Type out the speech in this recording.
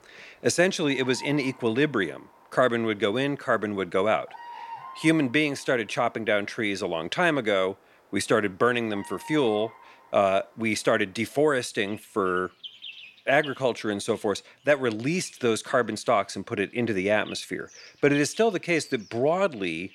Essentially, it was in equilibrium. Carbon would go in, carbon would go out. Human beings started chopping down trees a long time ago. we started burning them for fuel. Uh, we started deforesting for agriculture and so forth that released those carbon stocks and put it into the atmosphere. But it is still the case that broadly